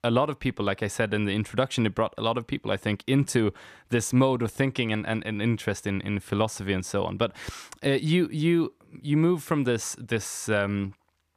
a lot of people like i said in the introduction it brought a lot of people i think into this mode of thinking and, and, and interest in, in philosophy and so on but uh, you you you move from this this um,